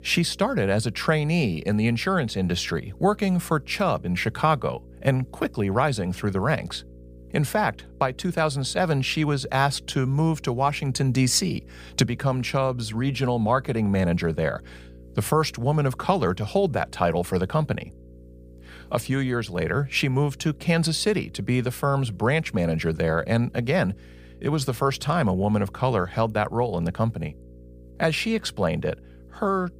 she started as a trainee in the insurance industry, working for Chubb in Chicago and quickly rising through the ranks. In fact, by 2007, she was asked to move to Washington, D.C. to become Chubb's regional marketing manager there, the first woman of color to hold that title for the company. A few years later, she moved to Kansas City to be the firm's branch manager there, and again, it was the first time a woman of color held that role in the company. As she explained it, her